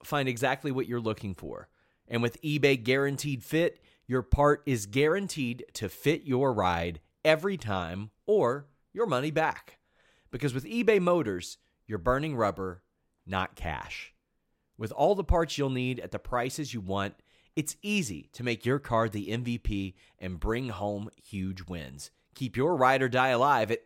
find exactly what you're looking for. And with eBay Guaranteed Fit, your part is guaranteed to fit your ride every time or your money back. Because with eBay Motors, you're burning rubber, not cash. With all the parts you'll need at the prices you want, it's easy to make your car the MVP and bring home huge wins. Keep your ride or die alive at